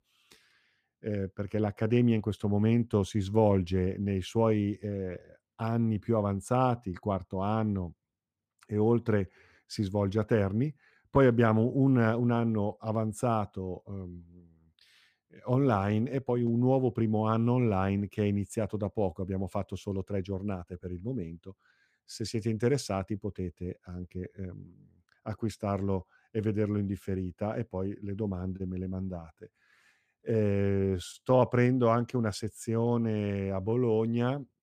Eh, perché l'Accademia in questo momento si svolge nei suoi eh, anni più avanzati, il quarto anno e oltre si svolge a Terni. Poi abbiamo un, un anno avanzato eh, online e poi un nuovo primo anno online che è iniziato da poco, abbiamo fatto solo tre giornate per il momento. Se siete interessati potete anche eh, acquistarlo e vederlo in differita e poi le domande me le mandate. Eh, sto aprendo anche una sezione a Bologna